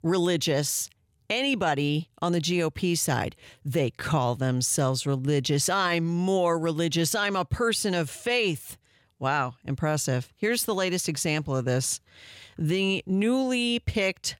religious. Anybody on the GOP side. They call themselves religious. I'm more religious. I'm a person of faith. Wow, impressive. Here's the latest example of this the newly picked.